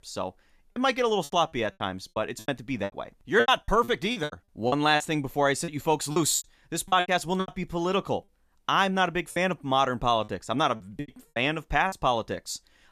So it might get a little sloppy at times, but it's meant to be that way. You're not perfect either. One last thing before I set you folks loose this podcast will not be political. I'm not a big fan of modern politics. I'm not a big fan of past politics.